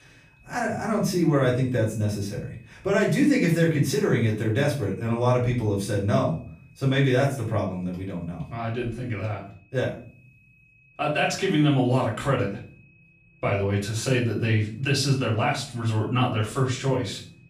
I, I don't see where i think that's necessary but i do think if they're considering it they're desperate and a lot of people have said no so maybe that's the problem that we don't know well, i didn't think of that yeah uh, that's giving them a lot of credit by the way to say that this is their last resort not their first choice